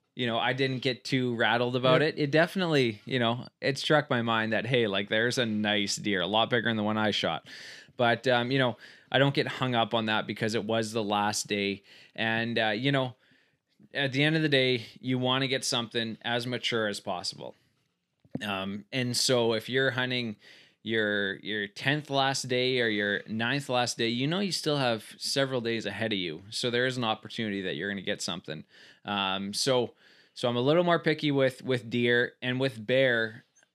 you know, I didn't get too rattled about right. it. It definitely, you know, it struck my mind that hey, like there's a nice deer, a lot bigger than the one I shot. But um, you know, I don't get hung up on that because it was the last day. And uh, you know, at the end of the day, you want to get something as mature as possible. Um, and so, if you're hunting your your tenth last day or your 9th last day, you know you still have several days ahead of you. So there is an opportunity that you're going to get something. Um, so so i'm a little more picky with with deer and with bear